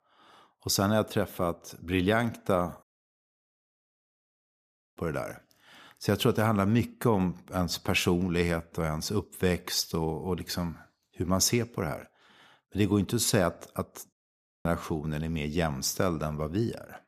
Och sen har jag träffat briljanta på det där. Så jag tror att det handlar mycket om ens personlighet och ens uppväxt och, och liksom hur man ser på det här. Men det går inte att säga att, att generationen är mer jämställd än vad vi är.